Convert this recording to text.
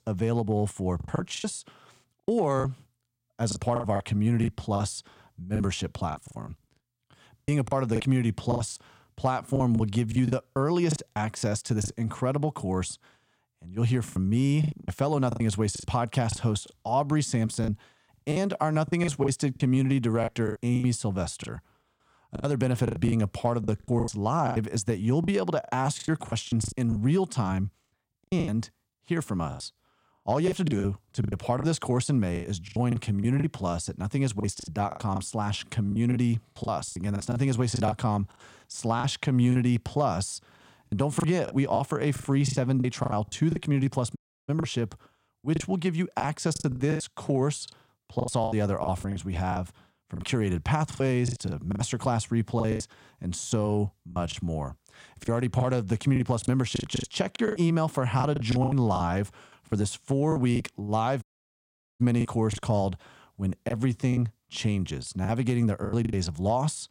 available for purchase or as a part of our Community Plus membership platform, being a part of the Community Plus platform will give you the earliest access to this incredible course. And you'll hear from me, my fellow Nothing is Wasted podcast host, Aubrey Sampson, and our Nothing is Wasted community director, Amy Sylvester. Another benefit of being a part of the course live is that you'll be able to ask your questions in real time and hear from us. All you have to do to be a part of this course in May is join Community Plus at nothingiswasted.com slash community plus. Again, that's nothingiswasted.com slash community plus. And don't forget, we offer a free seven-day trial to the Community Plus membership, which will give you access to this course plus all the other offerings we have from curated pathways to masterclass replays and so much more. If you're already part of the Community Plus membership, just check your email for how to join live for this four week live mini course called When Everything Changes Navigating the Early Days of Loss,